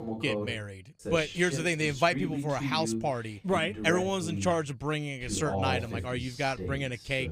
get married but here's the thing they invite people for a house party right everyone's in charge of bringing a certain item like are oh, you got bringing a